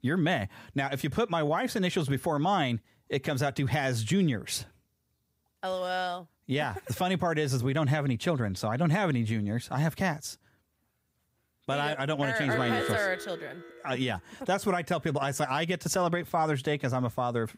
you're meh. Now, if you put my wife's initials before mine, it comes out to has juniors. LOL. Yeah. The funny part is, is we don't have any children, so I don't have any juniors. I have cats. But yeah, I, I don't want to change my pets initials. Our are our children. Uh, yeah. That's what I tell people. I say, I get to celebrate Father's Day because I'm a father of